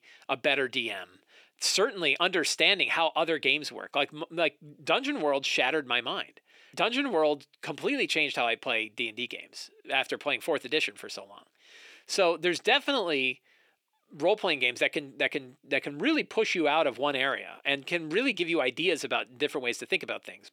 a better DM, certainly understanding how other games work, like like Dungeon World shattered my mind. Dungeon World completely changed how I play D&D games after playing 4th edition for so long. So there's definitely Role-playing games that can that can that can really push you out of one area and can really give you ideas about different ways to think about things.